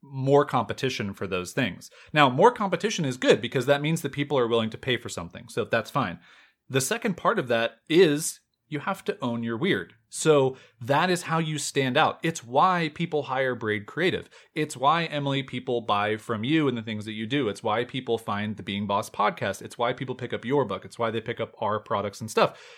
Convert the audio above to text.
more competition for those things now more competition is good because that means that people are willing to pay for something so that's fine the second part of that is you have to own your weird so that is how you stand out it's why people hire braid creative it's why emily people buy from you and the things that you do it's why people find the being boss podcast it's why people pick up your book it's why they pick up our products and stuff